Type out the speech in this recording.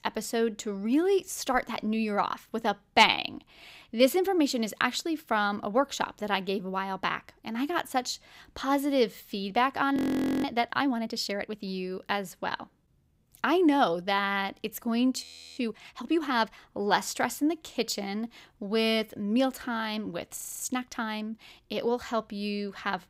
episode to really start that new year off with a bang. This information is actually from a workshop that I gave a while back, and I got such positive feedback on it that I wanted to share it with you as well. I know that it's going to help you have less stress in the kitchen with mealtime, with snack time. It will help you have